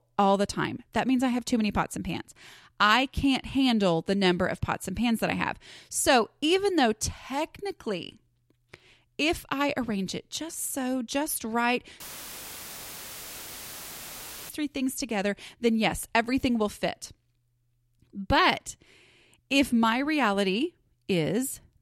all the time. That means I have too many pots and pans. I can't handle the number of pots and pans that I have. So, even though technically if I arrange it just so, just right, these three things together, then yes, everything will fit. But if my reality is